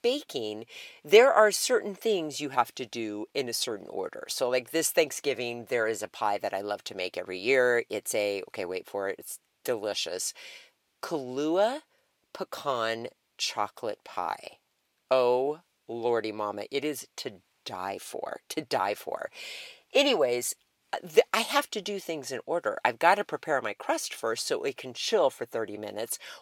baking, there are certain things you have to do in a certain order. So, like this Thanksgiving, there is a pie that I love to make every year. It's a, okay, wait for it. It's delicious Kahlua pecan chocolate pie. Oh, Lordy Mama, it is to die for, to die for. Anyways, I have to do things in order. I've got to prepare my crust first so it can chill for 30 minutes